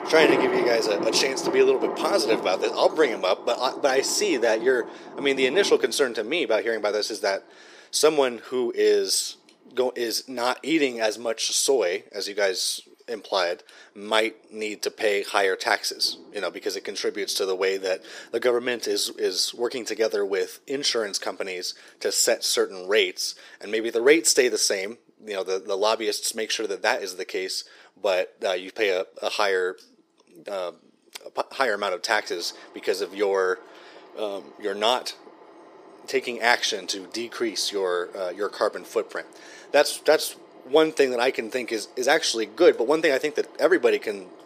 trying to give you guys a, a chance to be a little bit positive about this. I'll bring him up, but I, but I see that you're, I mean, the initial concern to me about hearing about this is that someone who is go Is not eating as much soy as you guys implied might need to pay higher taxes. You know because it contributes to the way that the government is is working together with insurance companies to set certain rates, and maybe the rates stay the same. You know the the lobbyists make sure that that is the case, but uh, you pay a a higher uh, a higher amount of taxes because of your um you're not. Taking action to decrease your uh, your carbon footprint, that's that's one thing that I can think is is actually good. But one thing I think that everybody can